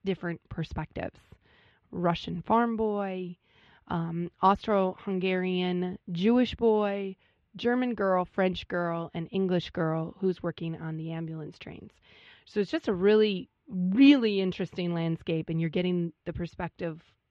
different perspectives russian farm boy um, austro-hungarian jewish boy german girl french girl and english girl who's working on the ambulance trains so it's just a really really interesting landscape and you're getting the perspective